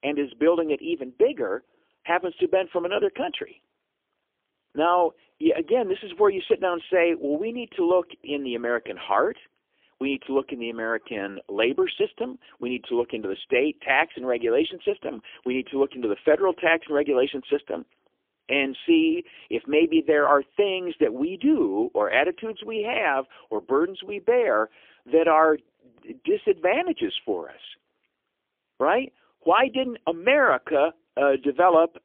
and is building it even bigger, happens to have been from another country. Now, again, this is where you sit down and say, well, we need to look in the American heart. We need to look in the American labor system. We need to look into the state tax and regulation system. We need to look into the federal tax and regulation system and see if maybe there are things that we do or attitudes we have or burdens we bear that are disadvantages for us, right? Why didn't America uh, develop,